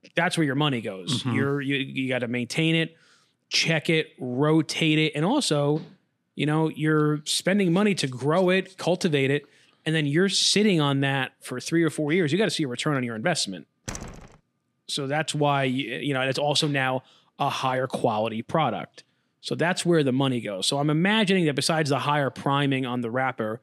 that's where your money goes mm-hmm. you're you you got to maintain it, check it, rotate it, and also. You know, you're spending money to grow it, cultivate it, and then you're sitting on that for three or four years. You got to see a return on your investment. So that's why, you know, it's also now a higher quality product. So that's where the money goes. So I'm imagining that besides the higher priming on the wrapper,